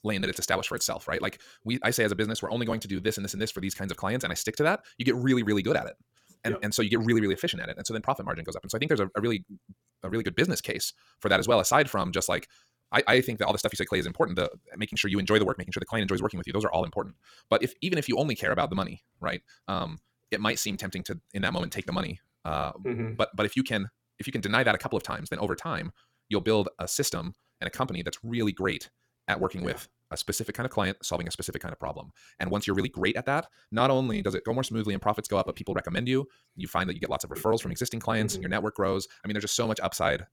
lane that it's established for itself. Right? Like we, I say as a business, we're only going to do this and this and this for these kinds of clients. And I stick to that. You get really, really good at it. And, yeah. and so you get really, really efficient at it. And so then profit margin goes up. And so I think there's a, a really, a really good business case for that as well. Aside from just like, I, I think that all the stuff you said clay is important, the making sure you enjoy the work, making sure the client enjoys working with you, those are all important. But if even if you only care about the money, right, um, it might seem tempting to in that moment take the money. Uh, mm-hmm. but but if you can if you can deny that a couple of times, then over time you'll build a system and a company that's really great at working yeah. with. A specific kind of client solving a specific kind of problem, and once you're really great at that, not only does it go more smoothly and profits go up, but people recommend you. You find that you get lots of referrals from existing clients. Mm-hmm. Your network grows. I mean, there's just so much upside